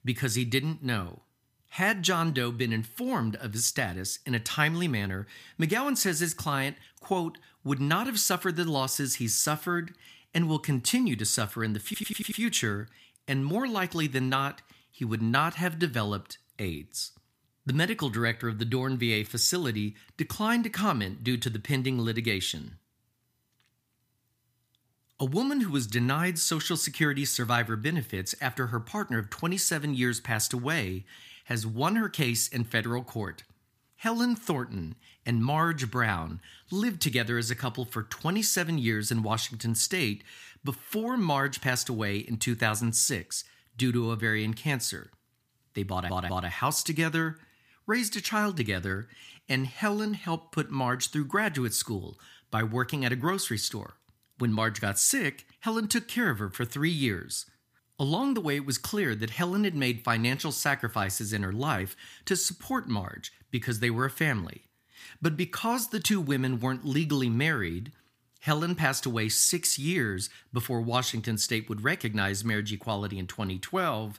because he didn't know. Had John Doe been informed of his status in a timely manner, McGowan says his client, quote, would not have suffered the losses he's suffered and will continue to suffer in the future, and more likely than not, he would not have developed AIDS. The medical director of the Dorn VA facility declined to comment due to the pending litigation. A woman who was denied Social Security survivor benefits after her partner of 27 years passed away has won her case in federal court. Helen Thornton and Marge Brown lived together as a couple for 27 years in Washington state before Marge passed away in 2006 due to ovarian cancer. They bought a house together. Raised a child together, and Helen helped put Marge through graduate school by working at a grocery store. When Marge got sick, Helen took care of her for three years. Along the way, it was clear that Helen had made financial sacrifices in her life to support Marge because they were a family. But because the two women weren't legally married, Helen passed away six years before Washington state would recognize marriage equality in 2012.